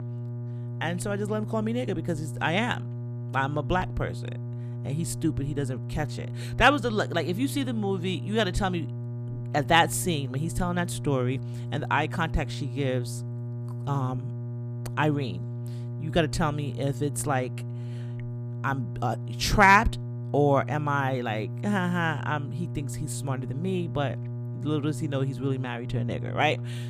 and so I just let him call me nigga because he's, I am. I'm a black person, and he's stupid. He doesn't catch it. That was the look. Like, if you see the movie, you got to tell me at that scene when he's telling that story and the eye contact she gives um Irene you gotta tell me if it's like I'm uh, trapped or am I like haha I'm he thinks he's smarter than me but little does he know he's really married to a nigger right